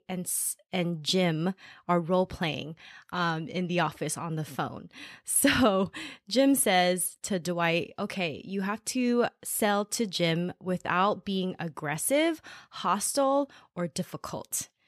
and, and Jim are role playing um, in the office on the phone. So Jim says to Dwight, Okay, you have to sell to Jim without being aggressive, hostile, or difficult.